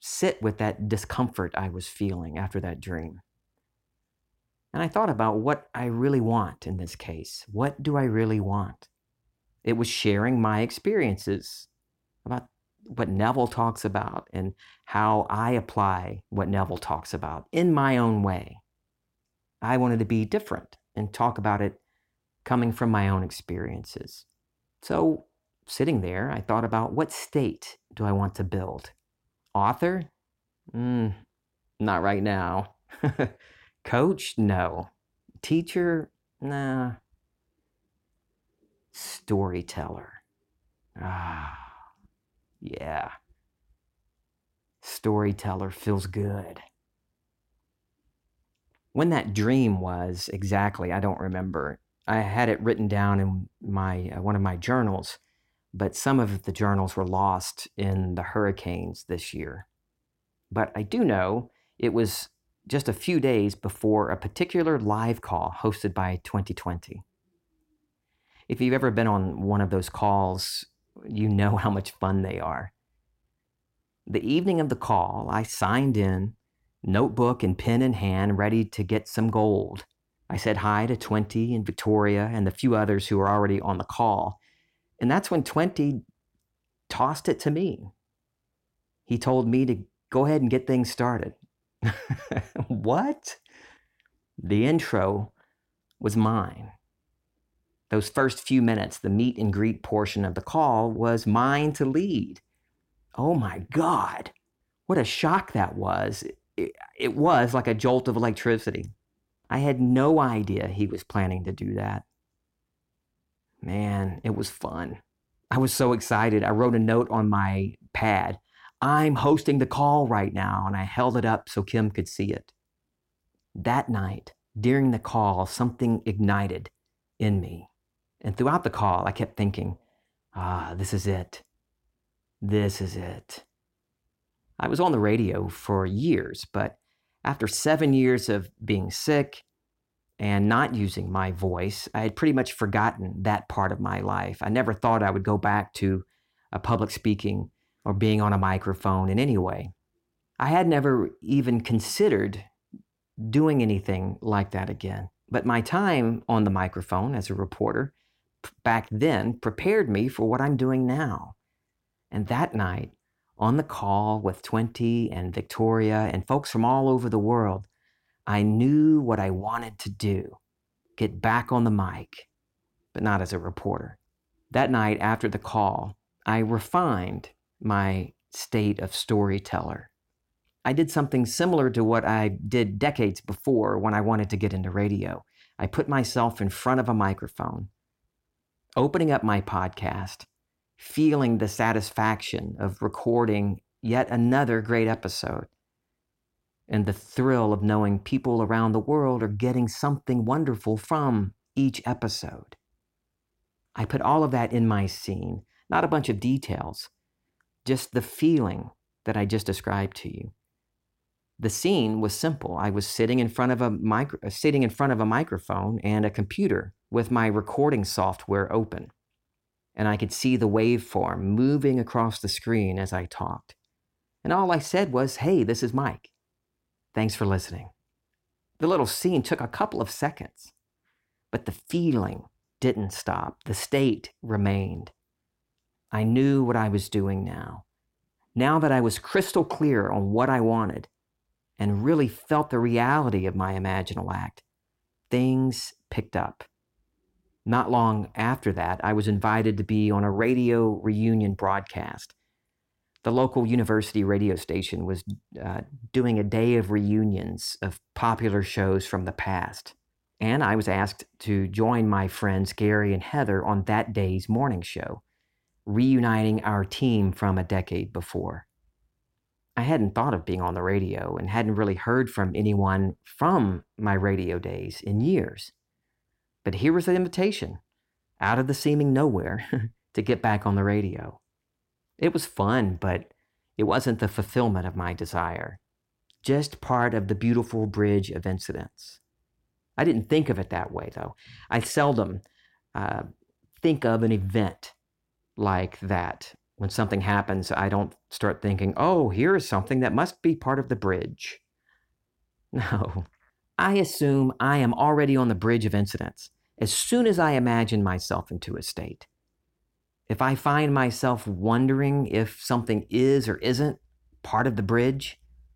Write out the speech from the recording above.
Sit with that discomfort I was feeling after that dream. And I thought about what I really want in this case. What do I really want? It was sharing my experiences about what Neville talks about and how I apply what Neville talks about in my own way. I wanted to be different and talk about it coming from my own experiences. So sitting there, I thought about what state do I want to build? Author, mm, not right now. Coach, no. Teacher, nah. Storyteller, ah, yeah. Storyteller feels good. When that dream was exactly, I don't remember. I had it written down in my uh, one of my journals. But some of the journals were lost in the hurricanes this year. But I do know it was just a few days before a particular live call hosted by 2020. If you've ever been on one of those calls, you know how much fun they are. The evening of the call, I signed in, notebook and pen in hand, ready to get some gold. I said hi to 20 and Victoria and the few others who were already on the call. And that's when 20 tossed it to me. He told me to go ahead and get things started. what? The intro was mine. Those first few minutes, the meet and greet portion of the call was mine to lead. Oh my God. What a shock that was. It, it was like a jolt of electricity. I had no idea he was planning to do that. Man, it was fun. I was so excited. I wrote a note on my pad. I'm hosting the call right now. And I held it up so Kim could see it. That night, during the call, something ignited in me. And throughout the call, I kept thinking, ah, this is it. This is it. I was on the radio for years, but after seven years of being sick, and not using my voice i had pretty much forgotten that part of my life i never thought i would go back to a public speaking or being on a microphone in any way i had never even considered doing anything like that again but my time on the microphone as a reporter back then prepared me for what i'm doing now and that night on the call with 20 and victoria and folks from all over the world I knew what I wanted to do, get back on the mic, but not as a reporter. That night after the call, I refined my state of storyteller. I did something similar to what I did decades before when I wanted to get into radio. I put myself in front of a microphone, opening up my podcast, feeling the satisfaction of recording yet another great episode. And the thrill of knowing people around the world are getting something wonderful from each episode. I put all of that in my scene, not a bunch of details, just the feeling that I just described to you. The scene was simple. I was sitting in front of a micro- sitting in front of a microphone and a computer with my recording software open. And I could see the waveform moving across the screen as I talked. And all I said was, "Hey, this is Mike." Thanks for listening. The little scene took a couple of seconds, but the feeling didn't stop. The state remained. I knew what I was doing now. Now that I was crystal clear on what I wanted and really felt the reality of my imaginal act, things picked up. Not long after that, I was invited to be on a radio reunion broadcast. The local university radio station was uh, doing a day of reunions of popular shows from the past, and I was asked to join my friends Gary and Heather on that day's morning show, reuniting our team from a decade before. I hadn't thought of being on the radio and hadn't really heard from anyone from my radio days in years, but here was an invitation out of the seeming nowhere to get back on the radio. It was fun, but it wasn't the fulfillment of my desire. Just part of the beautiful bridge of incidents. I didn't think of it that way, though. I seldom uh, think of an event like that. When something happens, I don't start thinking, oh, here is something that must be part of the bridge. No, I assume I am already on the bridge of incidents as soon as I imagine myself into a state. If I find myself wondering if something is or isn't part of the bridge,